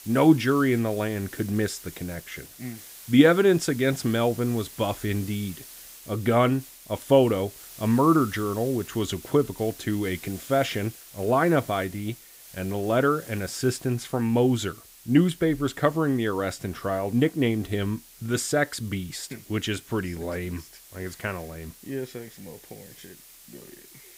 No jury in the land could miss the connection. Mm. The evidence against Melvin was buff indeed. A gun, a photo, a murder journal, which was equivocal to a confession, a lineup ID, and a letter and assistance from Moser. Newspapers covering the arrest and trial nicknamed him the Sex Beast, mm. which is pretty sex lame. Beast. Like, it's kind of lame. Yeah, sex like mo porn shit. Oh,